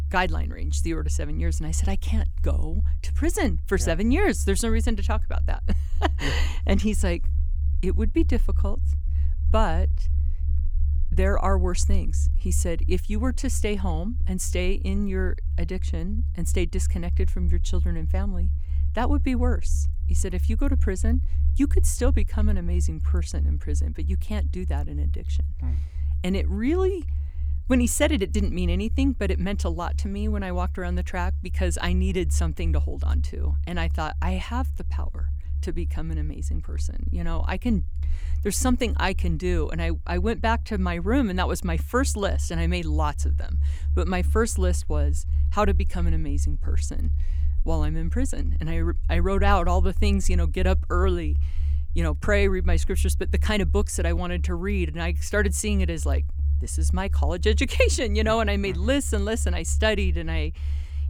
guideline range, the order of seven years. And I said, I can't go to prison for yeah. seven years. There's no reason to talk about that. yeah. And he's like, it would be difficult, but there are worse things. He said, if you were to stay home and stay in your addiction and stay disconnected from your children and family, that would be worse. He said, if you go to prison, you could still become an amazing person in prison, but you can't do that in addiction. Mm. And it really, when he said it, it didn't mean anything, but it meant a lot to me when I walked around the track because I needed something to hold on to. And I thought, I have the power to become an amazing person. You know, I can, there's something I can do. And I, I went back to my room and that was my first list. And I made lots of them, but my first list was how to become an amazing person while i'm in prison and I, I wrote out all the things you know get up early you know pray read my scriptures but the kind of books that i wanted to read and i started seeing it as like this is my college education you know and i made mm-hmm. lists and lists and i studied and i